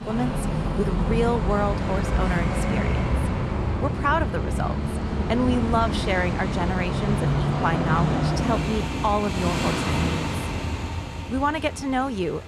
with real world horse owner experience. We're proud of the results, and we love sharing our generations of equine knowledge to help meet all of your horses' needs. We want to get to know you